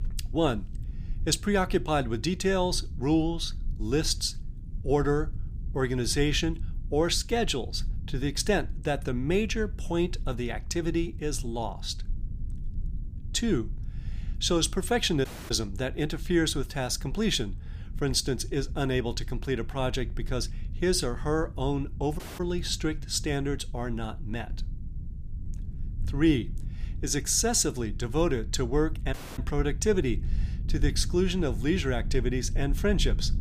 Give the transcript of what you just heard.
One is preoccupied with details, rules, lists, order, organization, or schedules to the extent that the major point of the activity is lost. Two shows perfectionism that interferes with task completion. For instance, is unable to complete a project because his or her own overly strict standards are not met. Three, is excessively devoted to work and productivity to the exclusion of leisure activities and friendships,